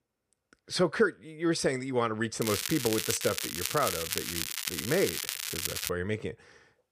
so kurt you were saying that you want to reach the most people with the stuff that you're proud of that you that you made because that's why you're making it